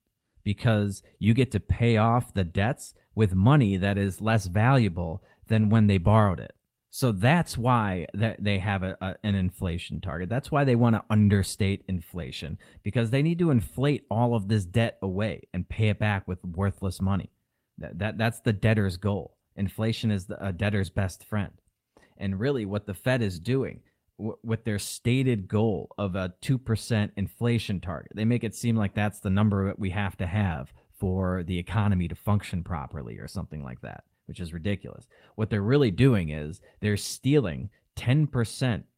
because you get to pay off the debts with money that is less valuable than when they borrowed it. So that's why they have a, a, an inflation target. That's why they want to understate inflation because they need to inflate all of this debt away and pay it back with worthless money. That, that, that's the debtor's goal. Inflation is the, a debtor's best friend. And really, what the Fed is doing w- with their stated goal of a 2% inflation target, they make it seem like that's the number that we have to have for the economy to function properly or something like that, which is ridiculous. What they're really doing is they're stealing